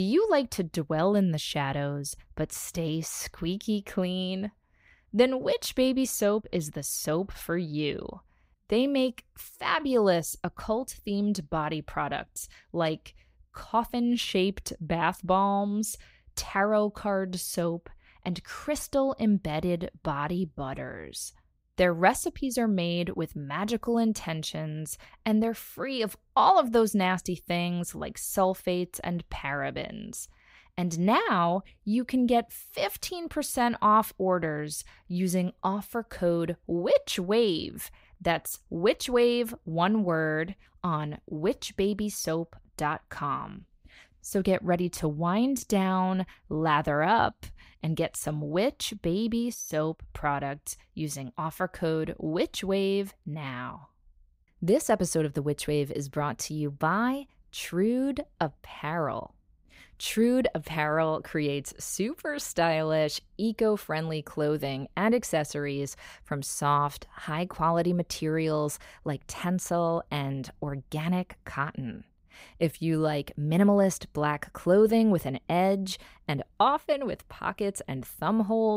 you like to dwell in the shadows but stay squeaky clean? Then Witch Baby Soap is the soap for you. They make fabulous occult-themed body products like coffin-shaped bath bombs, tarot card soap and crystal embedded body butters their recipes are made with magical intentions and they're free of all of those nasty things like sulfates and parabens and now you can get 15% off orders using offer code witchwave that's witchwave one word on witchbabysoap.com so get ready to wind down, lather up, and get some Witch Baby soap products using offer code WitchWave now. This episode of the Witch Wave is brought to you by Trude Apparel. Trude Apparel creates super stylish, eco friendly clothing and accessories from soft, high quality materials like tencel and organic cotton. If you like minimalist black clothing with an edge, and often with pockets and